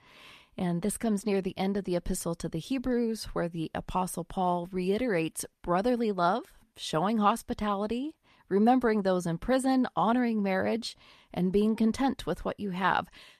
And this comes near the end of the Epistle to the Hebrews, where the Apostle Paul reiterates brotherly love, showing hospitality. Remembering those in prison, honoring marriage, and being content with what you have.